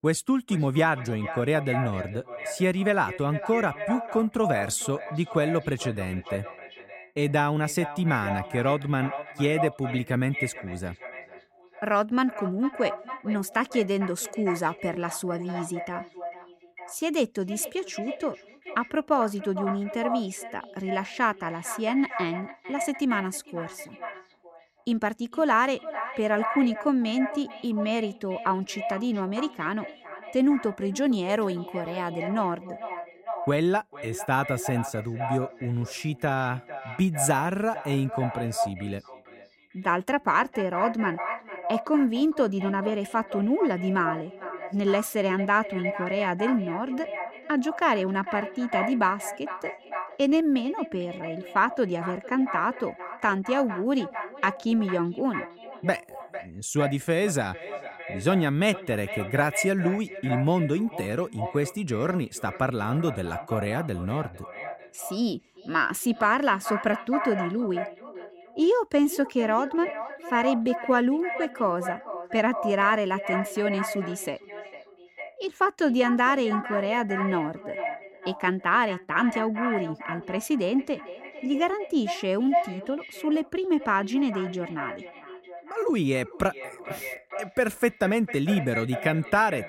Quest'ultimo viaggio in Corea del Nord si è rivelato ancora più controverso di quello precedente. È da una settimana che Rodman chiede pubblicamente scusa. Rodman comunque non sta chiedendo scusa per la sua visita. Si è detto dispiaciuto a proposito di un'intervista rilasciata alla CNN la settimana scorsa. In particolare per alcuni commenti in merito a un cittadino americano tenuto prigioniero in Corea del Nord. Quella è stata senza dubbio un'uscita bizzarra e incomprensibile. D'altra parte, Rodman è convinto di non avere fatto nulla di male nell'essere andato in Corea del Nord a giocare una partita di basket, e nemmeno per il fatto di aver cantato tanti auguri a Kim Jong-un. Beh, in sua difesa, bisogna ammettere che grazie a lui il mondo intero in questi giorni sta parlando della Corea del Nord. Sì, ma si parla soprattutto di lui. Io penso che Rodman farebbe qualunque cosa per attirare l'attenzione su di sé. Il fatto di andare in Corea del Nord e cantare tanti auguri al presidente gli garantisce un titolo sulle prime pagine dei giornali. Ma lui è, pr- è perfettamente libero di cantare